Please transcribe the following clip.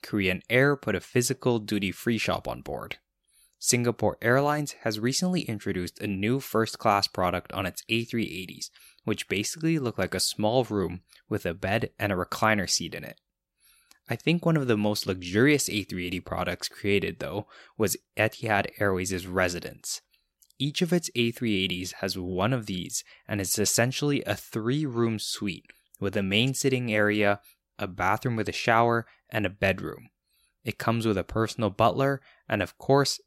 korean air put a physical duty-free shop on board Singapore Airlines has recently introduced a new first-class product on its A380s, which basically looked like a small room with a bed and a recliner seat in it. I think one of the most luxurious A380 products created, though, was Etihad Airways' Residence. Each of its A380s has one of these, and it's essentially a three-room suite with a main sitting area, a bathroom with a shower, and a bedroom. It comes with a personal butler and, of course,